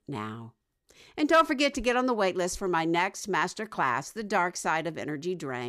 now. And don't forget to get on the waitlist for my next masterclass The Dark Side of Energy